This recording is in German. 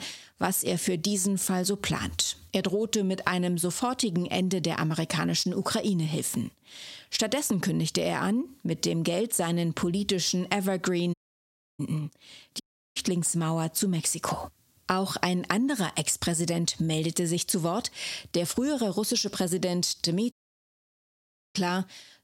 was er für diesen Fall so plant. Er drohte mit einem sofortigen Ende der amerikanischen Ukraine-Hilfen. Stattdessen kündigte er an, mit dem Geld seinen politischen Evergreen vollenden, die Flüchtlingsmauer zu Mexiko. Auch ein anderer Ex-Präsident meldete sich zu Wort, der frühere russische Präsident Dmitri klar,